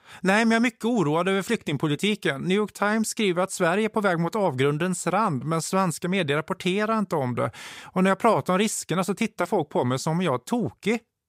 Nej, men jag är mycket oroad över flyktingpolitiken. New York Times skriver att Sverige är på väg mot avgrundens rand, men svenska medier rapporterar inte om det. Och när jag pratar om riskerna så tittar folk på mig som om jag är tokig.